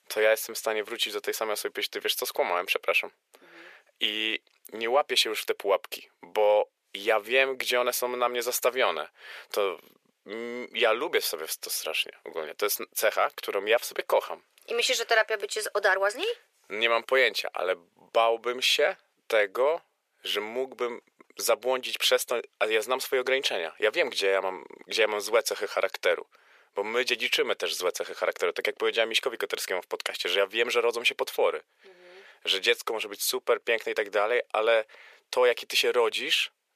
to ja jestem w stanie wrócić do tej samej osoby powiedzieć, ty wiesz, co skłamałem, przepraszam. Mhm. I nie łapię się już w te pułapki, bo ja wiem, gdzie one są na mnie zastawione. To m, ja lubię sobie to strasznie ogólnie. To jest cecha, którą ja w sobie kocham. I myślisz, że terapia by cię odarła z niej? Nie mam pojęcia, ale bałbym się tego, że mógłbym zabłądzić przez to, a ja znam swoje ograniczenia. Ja wiem, gdzie ja, mam, gdzie ja mam złe cechy charakteru. Bo my dziedziczymy też złe cechy charakteru. Tak jak powiedziałem Miśkowi Koterskiemu w podcaście, że ja wiem, że rodzą się potwory. Mhm. Że dziecko może być super, piękne i tak dalej, ale to, jaki ty się rodzisz,